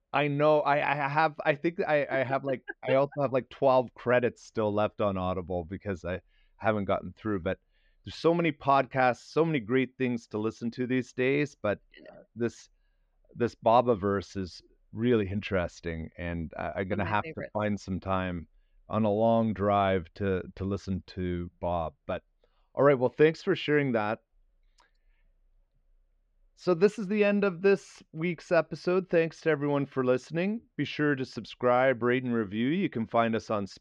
I know. I, I have. I think I I have like I also have like twelve credits still left on Audible because I haven't gotten through. But there's so many podcasts, so many great things to listen to these days. But this this Baba verse is really interesting. And I, I'm gonna have favorites. to find some time on a long drive to to listen to Bob. But all right. Well, thanks for sharing that. So this is the end of this week's episode. Thanks to everyone for listening. Be sure to subscribe, rate, and review. You can find us on